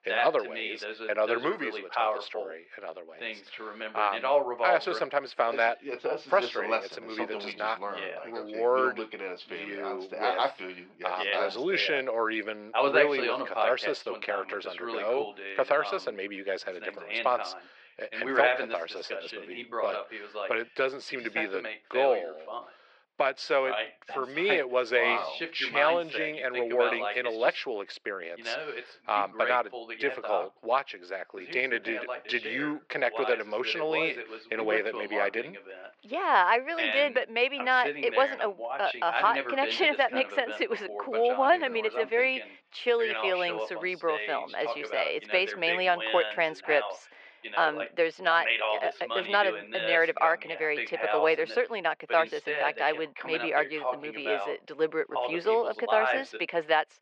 in other ways and other movies would tell the story in other ways? Um, I also sometimes found that frustrating. It's a movie that does not reward you with. Um, resolution or even really with catharsis though characters undergo catharsis and maybe you guys had a different response and felt catharsis in this movie but but it doesn't seem to be the goal but so it for me it was a challenging and rewarding intellectual experience um, but not a difficult watch exactly Dana did did you connect with it emotionally in a way that maybe I didn't? Yeah, I really did, but maybe not. It wasn't a, a, a hot connection, if that makes sense. It was a cool one. Yeah. I mean, it's a very chilly feeling cerebral film, as you say. It's based mainly on court transcripts. Um, there's not. There's not a narrative arc in a very typical way. There's certainly not catharsis. In fact, I would maybe argue that the movie is a deliberate refusal of catharsis because that's